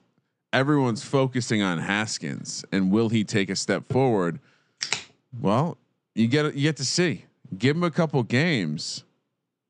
everyone's focusing on Haskins and will he take a step forward. Well, you get you get to see. Give him a couple of games,